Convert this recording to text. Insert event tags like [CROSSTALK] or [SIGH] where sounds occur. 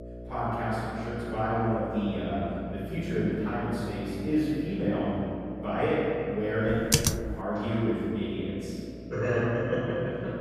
Podcastica shirts. Buy one of the uh, the future of time and space is female. Buy it, wear it, argue with idiots. [LAUGHS]